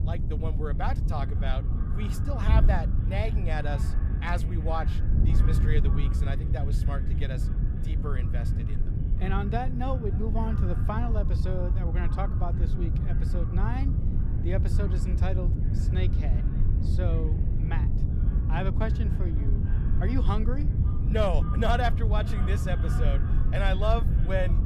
like the one we're about to talk about. We still have that nagging at us as we watch these Mystery of the Weeks. And I think that was smart to get us deeper invested in them. And on that note, we'd move on to the final episode that we're going to talk about this week, episode nine. The episode is entitled Snakehead. So, Matt, I have a question for you. Are you hungry? No, not after watching this episode. And I love when